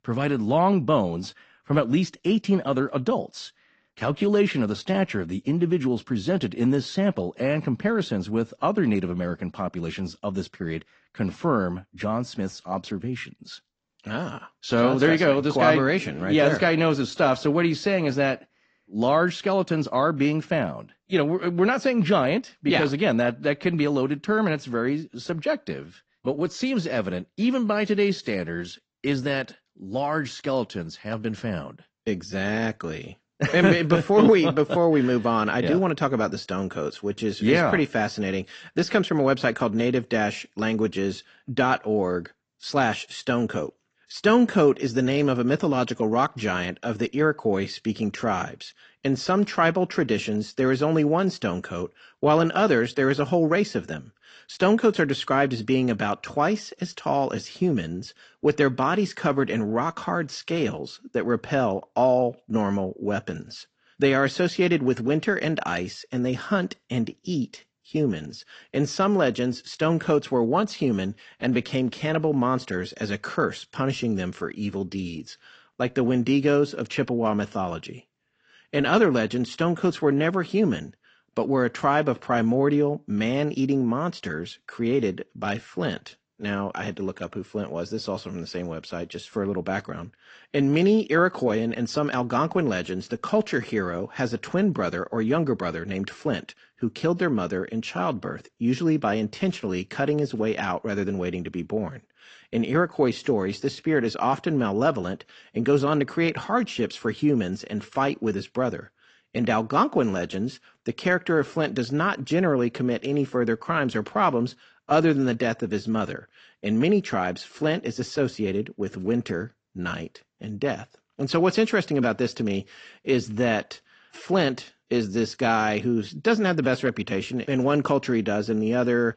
provided long bones from at least 18 other adults. Calculation of the stature of the individuals presented in this sample and comparisons with other Native American populations of this period confirm John Smith's observations.: Ah, so, so there you go. this collaboration, guy, right? Yeah, there. this guy knows his stuff. So what he's saying is that large skeletons are being found. You know, we're, we're not saying giant, because yeah. again, that, that can be a loaded term, and it's very subjective. But what seems evident, even by today's standards, is that large skeletons have been found. Exactly. and before we before we move on, I yeah. do want to talk about the stone coats, which is, yeah. is pretty fascinating. This comes from a website called native-languages.org/stonecoat Stonecoat is the name of a mythological rock giant of the Iroquois speaking tribes. In some tribal traditions, there is only one stonecoat, while in others, there is a whole race of them. Stonecoats are described as being about twice as tall as humans, with their bodies covered in rock hard scales that repel all normal weapons. They are associated with winter and ice, and they hunt and eat. Humans. In some legends, Stonecoats were once human and became cannibal monsters as a curse punishing them for evil deeds, like the Wendigos of Chippewa mythology. In other legends, Stonecoats were never human, but were a tribe of primordial, man eating monsters created by Flint. Now, I had to look up who Flint was. This is also from the same website, just for a little background. In many Iroquoian and some Algonquin legends, the culture hero has a twin brother or younger brother named Flint who killed their mother in childbirth, usually by intentionally cutting his way out rather than waiting to be born. In Iroquois stories, this spirit is often malevolent and goes on to create hardships for humans and fight with his brother. In Algonquin legends, the character of Flint does not generally commit any further crimes or problems. Other than the death of his mother. In many tribes, Flint is associated with winter, night, and death. And so, what's interesting about this to me is that Flint is this guy who doesn't have the best reputation. In one culture, he does. In the other,